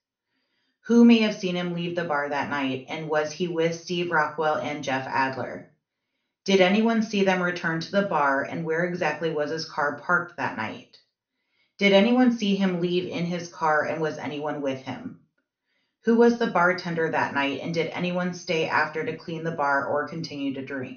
Who may have seen him leave the bar that night, and was he with Steve Rockwell and Jeff Adler? Did anyone see them return to the bar, and where exactly was his car parked that night? Did anyone see him leave in his car, and was anyone with him? who was the bartender that night and did anyone stay after to clean the bar or continue to